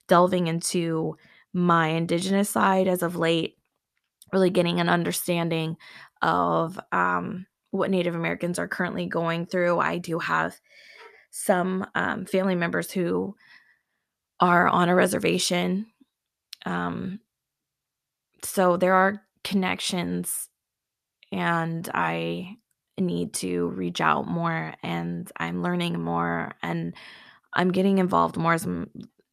delving into my indigenous side as of late really getting an understanding of um what Native Americans are currently going through, I do have some um, family members who are on a reservation. Um, so there are connections, and I need to reach out more. and I'm learning more. And I'm getting involved more as I'm,